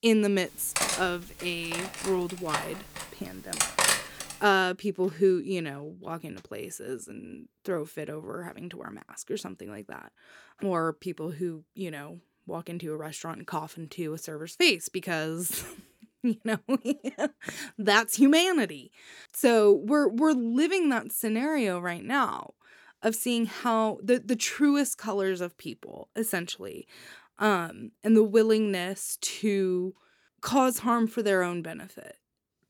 in the midst of a worldwide pandemic. Uh, people who you know walk into places and throw a fit over having to wear a mask or something like that, or people who you know walk into a restaurant and cough into a server's face because, you know, that's humanity. So we're we're living that scenario right now, of seeing how the the truest colors of people essentially, um, and the willingness to cause harm for their own benefit.